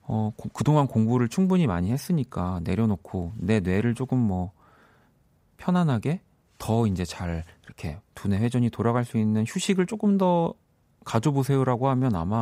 어, 고, 그동안 공부를 충분히 많이 했으니까 내려놓고 내 뇌를 조금 뭐, 편안하게 더 이제 잘 이렇게 두뇌 회전이 돌아갈 수 있는 휴식을 조금 더 가져보세요라고 하면 아마